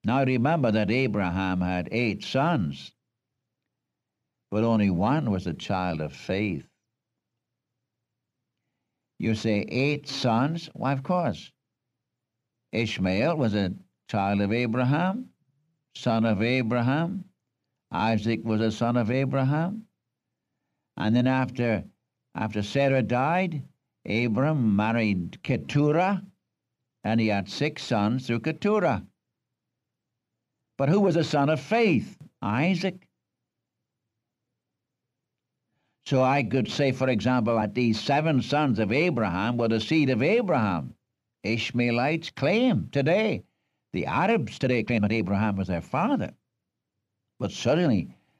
Now remember that Abraham had eight sons, but only one was a child of faith. You say eight sons? Why, of course. Ishmael was a child of Abraham, son of Abraham. Isaac was a son of Abraham. And then after after Sarah died, Abram married Keturah, and he had six sons through Keturah. But who was a son of Faith? Isaac. So I could say, for example, that these seven sons of Abraham were the seed of Abraham. Ishmaelites claim today, the Arabs today claim that Abraham was their father. But suddenly,